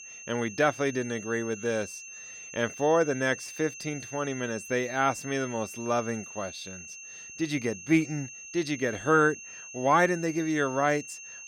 and we definitely didn't agree with this. And for the next 15, 20 minutes, they asked me the most loving questions Did you get beaten? Did you get hurt? Why didn't they give you your rights?